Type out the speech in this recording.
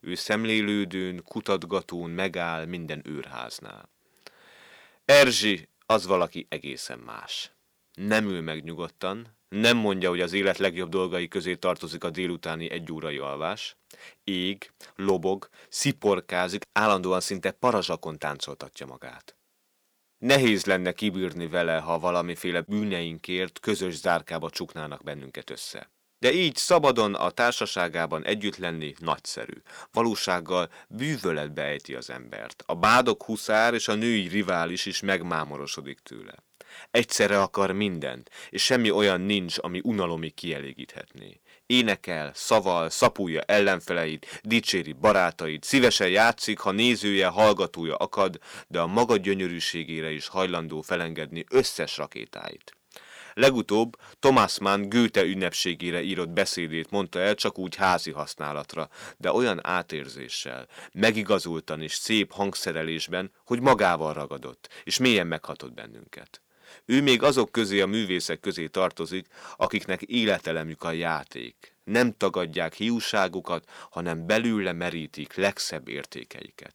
Ő szemlélődőn, kutatgatón megáll minden őrháznál. Erzsi az valaki egészen más. Nem ül meg nyugodtan, nem mondja, hogy az élet legjobb dolgai közé tartozik a délutáni egyúrai alvás. Ég, lobog, sziporkázik, állandóan szinte parazsakon táncoltatja magát nehéz lenne kibírni vele, ha valamiféle bűneinkért közös zárkába csuknának bennünket össze. De így szabadon a társaságában együtt lenni nagyszerű. Valósággal bűvöletbe ejti az embert. A bádok huszár és a női rivális is megmámorosodik tőle. Egyszerre akar mindent, és semmi olyan nincs, ami unalomig kielégíthetné. Énekel, szaval, szapulja ellenfeleit, dicséri barátait, szívesen játszik, ha nézője, hallgatója akad, de a maga gyönyörűségére is hajlandó felengedni összes rakétáit. Legutóbb Thomas Mann Gőte ünnepségére írott beszédét mondta el csak úgy házi használatra, de olyan átérzéssel, megigazultan és szép hangszerelésben, hogy magával ragadott, és mélyen meghatott bennünket. Ő még azok közé a művészek közé tartozik, akiknek életelemük a játék. Nem tagadják hiúságukat, hanem belőle merítik legszebb